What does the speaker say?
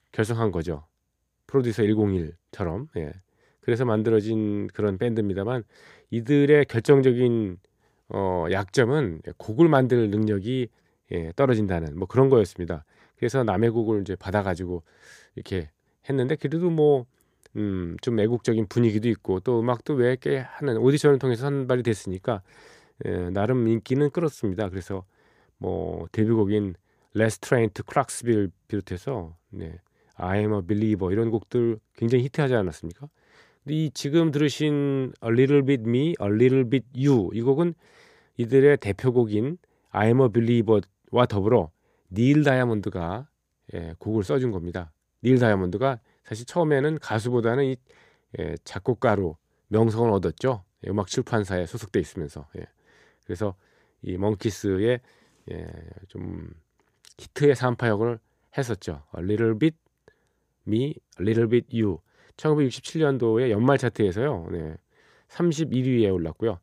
결성한 거죠. 프로듀서 101처럼 예. 그래서 만들어진 그런 밴드입니다만 이들의 결정적인 어 약점은 곡을 만들 능력이 예, 떨어진다는 뭐 그런 거였습니다. 그래서 남의 곡을 이제 받아 가지고 이렇게 했는데 그래도 뭐 음, 좀 애국적인 분위기도 있고 또 음악도 외계하는 오디션을 통해서 선발이 됐으니까 에, 나름 인기는 끌었습니다. 그래서 뭐 데뷔곡인 Less Traint, Clarksville 비롯해서 네, I'm a Believer 이런 곡들 굉장히 히트하지 않았습니까? 근데 이 지금 들으신 A Little Bit Me, A Little Bit You 이 곡은 이들의 대표곡인 I'm a Believer 와 더불어 Neil Diamond가 예, 곡을 써준 겁니다. 닐 다이아몬드가 사실 처음에는 가수보다는 이 예, 작곡가로 명성을 얻었죠. 음악 출판사에 소속돼 있으면서. 예. 그래서 이 몽키스의 예, 좀히트의 산파역을 했었죠. A Little Bit Me, A Little Bit You. 1967년도에 연말 차트에서요. 네. 예, 31위에 올랐고요.